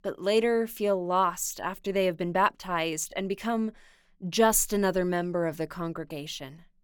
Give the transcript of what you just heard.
but later feel lost after they have been baptized and become just another member of the congregation.